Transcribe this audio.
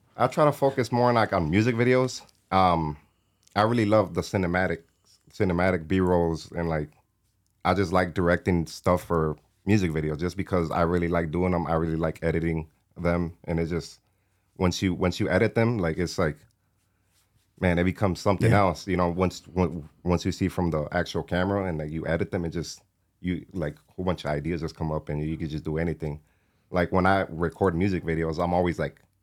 i try to focus more on like on music videos um, i really love the cinematic cinematic b-rolls and like i just like directing stuff for music videos just because i really like doing them i really like editing them and it just once you once you edit them like it's like man it becomes something yeah. else you know once w- once you see from the actual camera and like you edit them it just you like a whole bunch of ideas just come up and you could just do anything like when I record music videos I'm always like